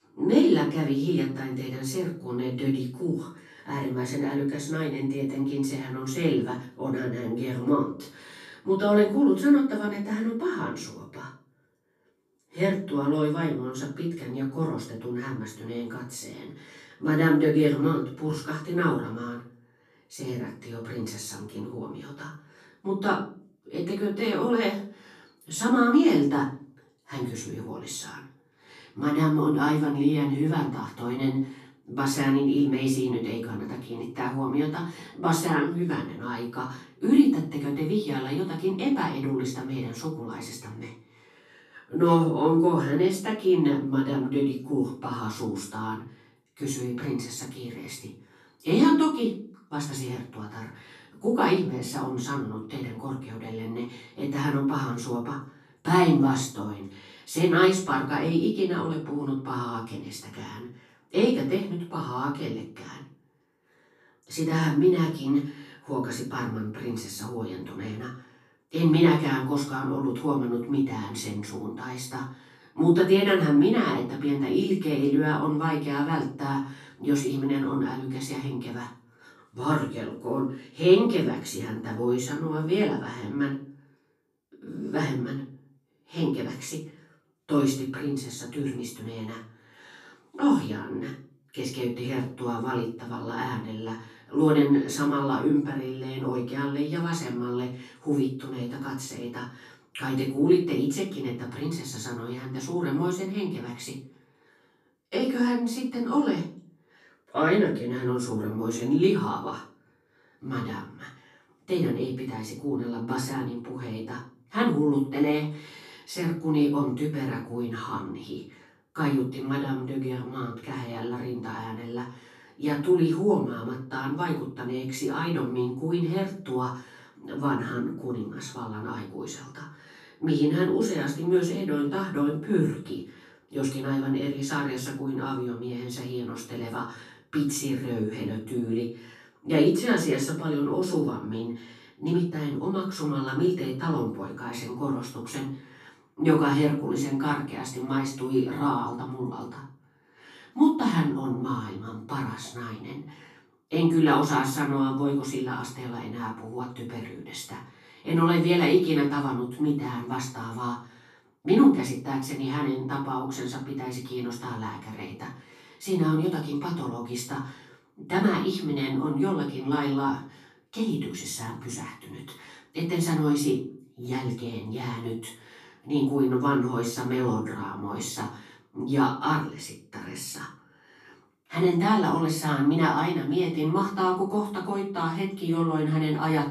Meillä kävi hiljattain teidän serkkunne de Dicour. Äärimmäisen älykäs nainen tietenkin, sehän on selvä, onhan hän Germont. Mutta olen kuullut sanottavan, että hän on pahan suopa. Herttua loi vaimonsa pitkän ja korostetun hämmästyneen katseen. Madame de Germont purskahti nauramaan. Se herätti jo prinsessankin huomiota. Mutta ettekö te ole samaa mieltä? hän kysyi huolissaan. Madame on aivan liian hyvän tahtoinen. Basäänin ilmeisiin nyt ei kannata kiinnittää huomiota. Basään on hyvänen aika. Yritättekö te vihjailla jotakin epäedullista meidän sukulaisestamme? No, onko hänestäkin Madame de Dicourt paha suustaan? kysyi prinsessa kiireesti. Eihän toki, vastasi Herttuatar. Kuka ihmeessä on sanonut teidän korkeudellenne, että hän on pahan suopa? Päinvastoin, se naisparka ei ikinä ole puhunut pahaa kenestäkään, eikä tehnyt pahaa kellekään. Sitähän minäkin, huokasi Parman prinsessa huojentuneena. En minäkään koskaan ollut huomannut mitään sen suuntaista. Mutta tiedänhän minä, että pientä ilkeilyä on vaikea välttää, jos ihminen on älykäs ja henkevä. Varjelkoon, henkeväksi häntä voi sanoa vielä vähemmän. Vähemmän henkeväksi, toisti prinsessa tyrmistyneenä. Oh, Janne, keskeytti Herttua valittavalla äänellä, luoden samalla ympärilleen oikealle ja vasemmalle huvittuneita katseita. Kai te kuulitte itsekin, että prinsessa sanoi häntä suuremmoisen henkeväksi. Eikö hän sitten ole, Ainakin hän on suuremmoisen lihava. Madame, teidän ei pitäisi kuunnella basäänin puheita. Hän hulluttelee. Serkkuni on typerä kuin hanhi kaiutti Madame de Germain käheällä rintaäänellä ja tuli huomaamattaan vaikuttaneeksi aidommin kuin herttua vanhan kuningasvallan aikuiselta, mihin hän useasti myös ehdoin tahdoin pyrki, joskin aivan eri sarjassa kuin aviomiehensä hienosteleva pitsiröyhelötyyli, ja itse asiassa paljon osuvammin, nimittäin omaksumalla miltei talonpoikaisen korostuksen, joka herkullisen karkeasti maistui raalta mullalta. Mutta hän on maailman paras nainen. En kyllä osaa sanoa, voiko sillä asteella enää puhua typeryydestä. En ole vielä ikinä tavannut mitään vastaavaa. Minun käsittääkseni hänen tapauksensa pitäisi kiinnostaa lääkäreitä. Siinä on jotakin patologista. Tämä ihminen on jollakin lailla kehityksessään pysähtynyt. Etten sanoisi jälkeen jäänyt, niin kuin vanhoissa melodraamoissa ja Arlesittaressa. Hänen täällä ollessaan minä aina mietin, mahtaako kohta koittaa hetki, jolloin hänen